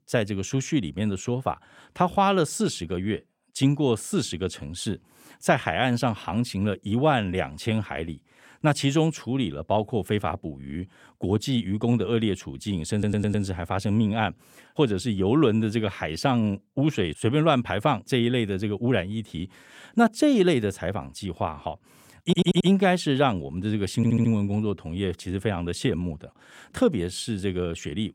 在这个书序里面的说法，他花了四十个月，经过四十个城市，在海岸上航行了一万两千海里。那其中处理了包括非法捕鱼、国际渔工的恶劣处境，甚至还发生命案，或者是游轮的这个海上污水随便乱排放这一类的这个污染议题。那这一类的采访计划，哈，应该是让我们的这个新闻工作同业其实非常的羡慕的。特别是这个雪莉